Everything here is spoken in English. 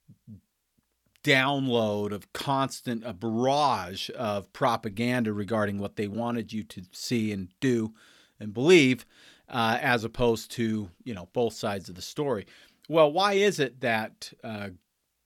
download of constant, a barrage of propaganda regarding what they wanted you to see and do and believe, uh, as opposed to, you know, both sides of the story. Well, why is it that